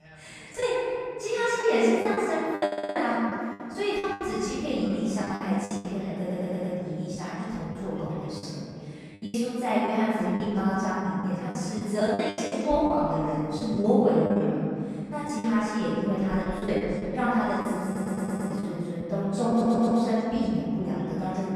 ？所以基哈西也是这样身份呢、啊。所以，他不止欺骗伊丽莎，他还欺骗了跟伊丽莎一同做工的神。耶稣在约翰福音第八章里面，他指责那一些说谎的人哦，是魔鬼的儿女。那基哈西也因为他的罪，让他的子子孙孙都终身避免不了得到这个